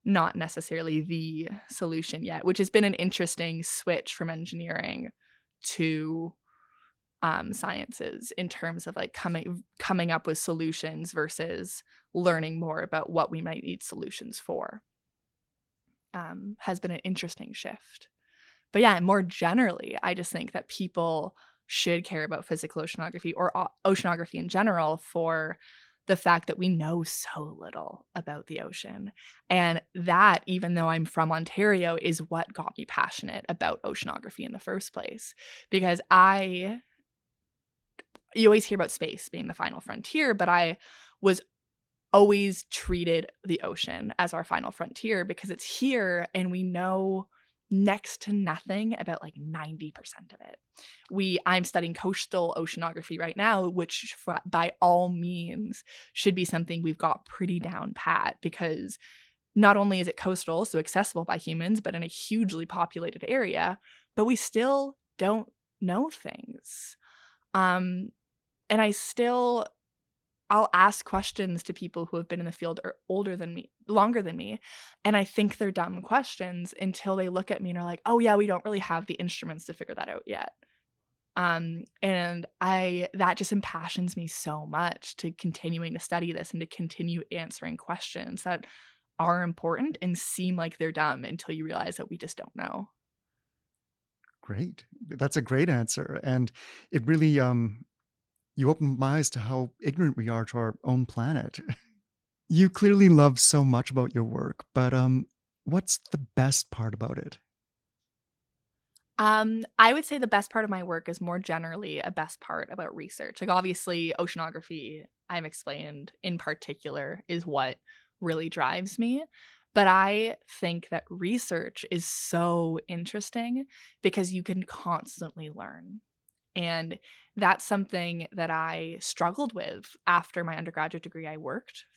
not necessarily the solution yet, which has been an interesting switch from engineering to um sciences in terms of like coming coming up with solutions versus learning more about what we might need solutions for um, has been an interesting shift. But yeah, more generally, I just think that people should care about physical oceanography or oceanography in general for. The fact that we know so little about the ocean. And that, even though I'm from Ontario, is what got me passionate about oceanography in the first place. Because I, you always hear about space being the final frontier, but I was always treated the ocean as our final frontier because it's here and we know next to nothing about like 90% of it. We I'm studying coastal oceanography right now, which by all means should be something we've got pretty down pat because not only is it coastal so accessible by humans, but in a hugely populated area, but we still don't know things. Um and I still i'll ask questions to people who have been in the field or older than me longer than me and i think they're dumb questions until they look at me and are like oh yeah we don't really have the instruments to figure that out yet um, and i that just impassions me so much to continuing to study this and to continue answering questions that are important and seem like they're dumb until you realize that we just don't know great that's a great answer and it really um you open my eyes to how ignorant we are to our own planet. you clearly love so much about your work, but um what's the best part about it? Um I would say the best part of my work is more generally a best part about research. Like obviously oceanography I've explained in particular is what really drives me, but I think that research is so interesting because you can constantly learn. And that's something that I struggled with after my undergraduate degree. I worked